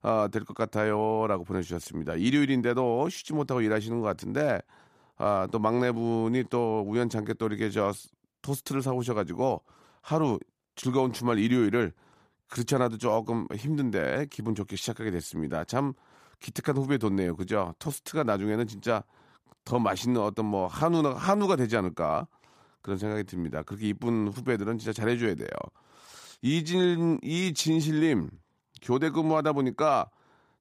어, 될것 같아요라고 보내주셨습니다. 일요일인데도 쉬지 못하고 일하시는 것 같은데 어, 또 막내분이 또 우연찮게 또이렇게저 토스트를 사오셔가지고 하루 즐거운 주말 일요일을 그렇잖아도 조금 힘든데 기분 좋게 시작하게 됐습니다. 참 기특한 후배 돋네요, 그죠? 토스트가 나중에는 진짜 더 맛있는 어떤 뭐한우가 한우, 되지 않을까 그런 생각이 듭니다. 그렇게 이쁜 후배들은 진짜 잘해줘야 돼요. 이진, 이진실님 교대 근무하다 보니까